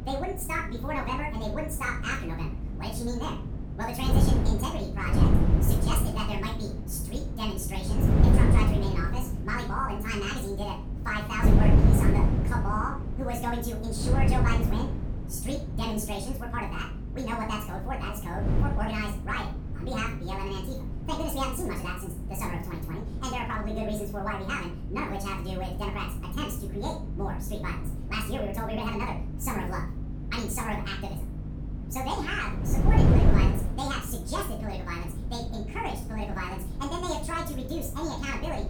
they wouldn't stop before November and they wouldn't stop after November. What did she mean there? Well, the Transition Integrity Project suggested that there might be street demonstrations if Trump tried to remain in office. Molly Ball in Time magazine did a 5,000 word piece on the cabal. Who was going to ensure Joe Biden's win? Street demonstrations were part of that. We know what that's code for. That is code for organized rioting on behalf of BLM and Antifa. Thank goodness we haven't seen much of that since the summer of 2020. And there are probably good reasons for why we haven't, none of which have to do with Democrats' attempts to create more street violence. Last year, we were told we were going to have another summer of love. I mean, summer of activism. So they have supported political violence. They have suggested political violence. They've encouraged political violence. And then they have tried to reduce any accountability